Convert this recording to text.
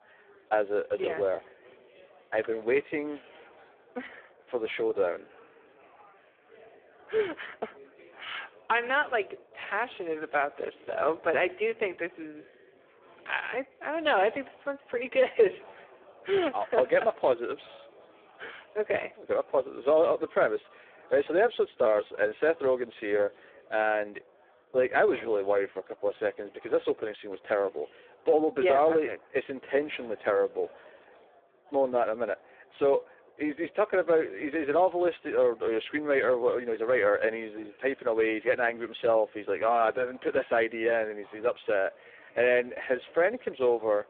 as it, as yeah. it were i've been waiting for the showdown I'm not like passionate about this though, but I do think this is. I, I don't know. I think this one's pretty good. I'll, I'll get my positives. Okay. I'll get my positives. Oh, the premise, All right? So the episode starts, and Seth Rogen's here, and like I was really worried for a couple of seconds because this opening scene was terrible. But although bizarrely, yeah, it's intentionally terrible. More than that, in a minute. So. He's, he's talking about he's, he's a novelist or, or a screenwriter you know he's a writer and he's, he's typing away he's getting angry at himself he's like ah oh, I didn't put this idea in and he's he's upset and then his friend comes over